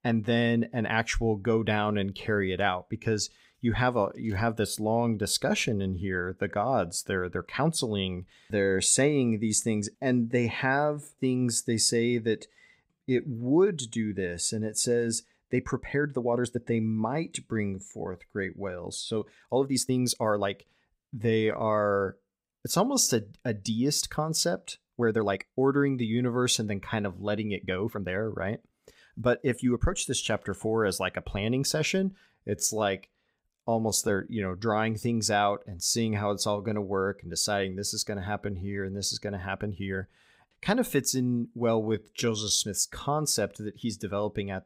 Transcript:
and then an actual go down and carry it out because you have a you have this long discussion in here the gods they're they're counseling they're saying these things and they have things they say that it would do this and it says they prepared the waters that they might bring forth great whales so all of these things are like they are it's almost a, a deist concept where they're like ordering the universe and then kind of letting it go from there, right? But if you approach this chapter four as like a planning session, it's like almost they're, you know, drawing things out and seeing how it's all going to work and deciding this is going to happen here and this is going to happen here. It kind of fits in well with Joseph Smith's concept that he's developing at